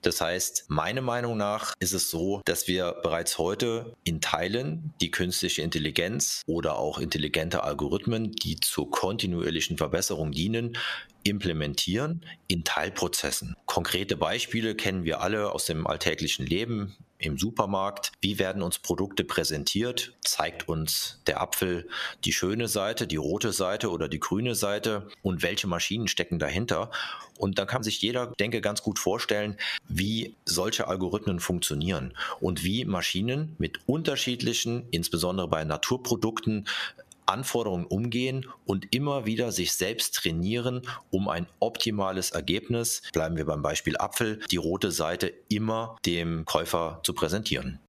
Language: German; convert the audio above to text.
Das heißt, meiner Meinung nach ist es so, dass wir bereits heute in Teilen die künstliche Intelligenz oder auch intelligente Algorithmen, die zur kontinuierlichen Verbesserung dienen, implementieren in Teilprozessen. Konkrete Beispiele kennen wir alle aus dem alltäglichen Leben im Supermarkt. Wie werden uns Produkte präsentiert? Zeigt uns der Apfel die schöne Seite, die rote Seite oder die grüne Seite? Und welche Maschinen stecken dahinter? Und dann kann sich jeder, denke, ganz gut vorstellen, wie solche Algorithmen funktionieren und wie Maschinen mit unterschiedlichen, insbesondere bei Naturprodukten, Anforderungen umgehen und immer wieder sich selbst trainieren, um ein optimales Ergebnis. Bleiben wir beim Beispiel Apfel, die rote Seite immer dem Käufer zu präsentieren.